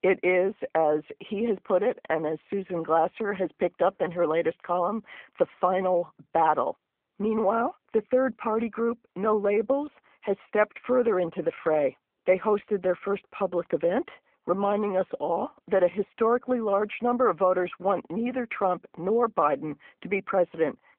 It is, as he has put it, and as Susan Glasser has picked up in her latest column, the final battle. Meanwhile, the third party group, No Labels, has stepped further into the fray. They hosted their first public event, reminding us all that a historically large number of voters want neither Trump nor Biden to be president